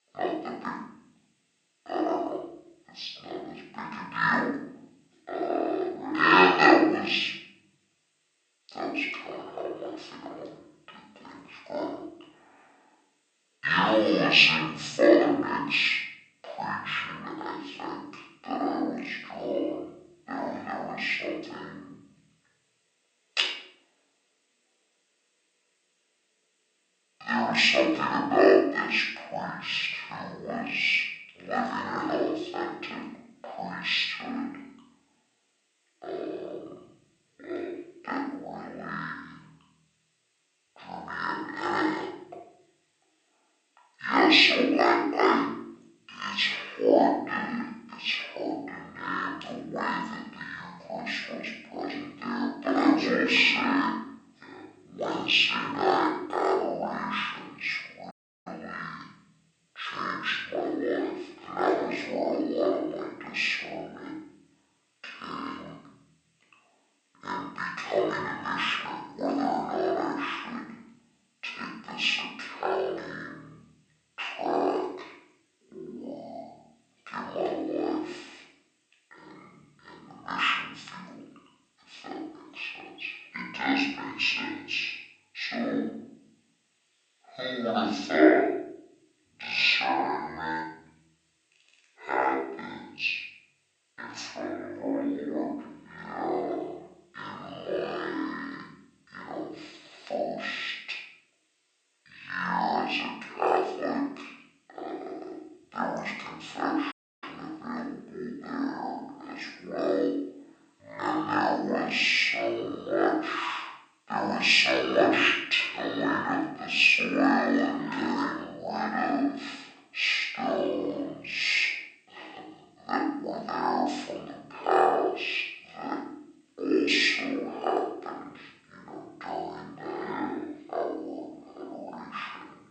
not the big I don't know. It's not as big a deal. Uh, right. And that was, that was kind of how my family did things growing up. You know, it was in Father Nick's preaching I think that I was drawn. There, yeah. there was something. There was something about this priest who was living an yeah. authentic priesthood. Um, wow. That really drew me in, and I, yeah. So I, I, it's hard to, it's hard to name the way that the Eucharist was present there. But That's I will okay. say, yeah. Wednesday night adorations really. Changed my life, and that okay. was where a lot of my discernment came in becoming a missionary. Whether or not I should take this accounting track or give my life in in the mission field, if that makes sense, it does make sense. So, yeah. who would have thought discernment happens in front of our Lord? Yeah. In my you know first year as a Catholic, uh, there was confession available there as well, mm. and there was so much. There was so much tilling of the soil and yeah. getting rid of stones that were there from the past that also happened, you know, during that yeah. hour of adoration